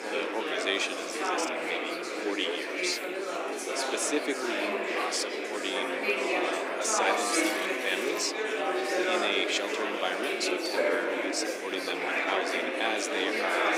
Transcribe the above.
the organization has existed maybe forty years, specifically supporting um, asylum seeking families in a shelter environment, so temporarily supporting them with housing as they are